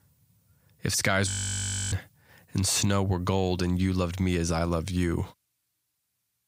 If skies and snow were gold and you loved me as I love you.